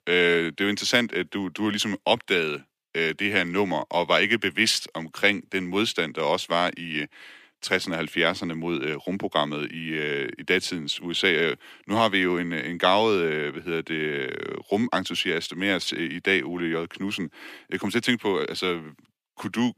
øh, det er jo interessant at du du har ligesom opdaget øh, det her nummer og var ikke bevidst omkring den modstand der også var i øh, 60'erne og 70'erne mod øh, rumprogrammet i øh, i datidens USA. Øh, nu har vi jo en en gawed, øh, hvad hedder det, os øh, i dag Ole J Knudsen. Jeg kommer til at tænke på, altså du,